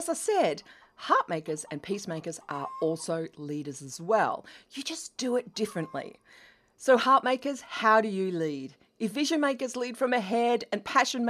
i said Heartmakers and peacemakers are also leaders as well. You just do it differently. So heartmakers, how do you lead? If vision makers lead from ahead and passion